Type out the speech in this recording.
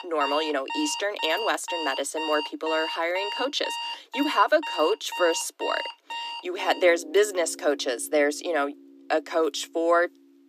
normal, you know, Eastern and Western medicine. More people are hiring coaches. You have a coach for a sport, you had there's business coaches, there's you know, a coach for